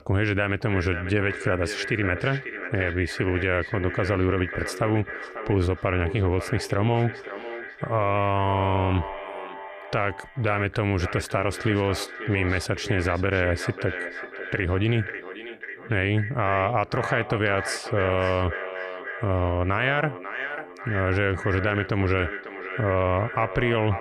hej, že dajme tomu, že 9 x asi 4 metre, hej, aby si ľudia ako dokázali urobiť predstavu, plus o pár nejakých ovocných stromov. Uh, tak dajme tomu, že tá starostlivosť mi mesačne zabere asi tak 3 hodiny. Hej. A, a trocha je to viac... Uh, na jar, že, že dajme tomu, že apríl,